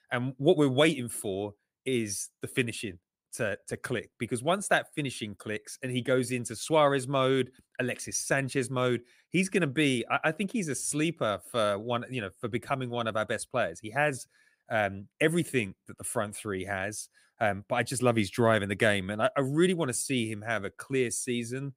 And what we're waiting for is the finishing. To, to click because once that finishing clicks and he goes into Suarez mode, Alexis Sanchez mode, he's going to be, I, I think he's a sleeper for one, you know, for becoming one of our best players. He has um, everything that the front three has, um, but I just love his drive in the game. And I, I really want to see him have a clear season.